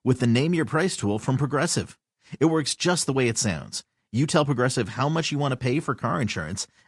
with the Name Your Price tool from Progressive. It works just the way it sounds. You tell Progressive how much you want to pay for car insurance,